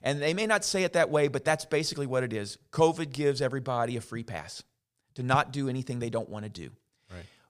And they may not say it that way, but that's basically what it is. COVID gives everybody a free pass to not do anything they don't wanna do. Right.